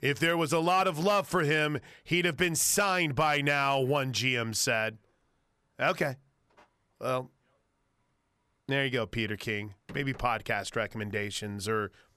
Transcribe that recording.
If there was a lot of love for him, he'd have been signed by now, one GM said. Okay. Well, there you go, Peter King. Maybe podcast recommendations or